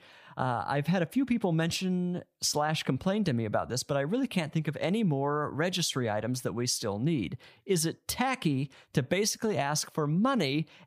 Uh, I've had a few people mention/slash complain to me about this, but I really can't think of any more registry items that we still need. Is it tacky to basically ask for money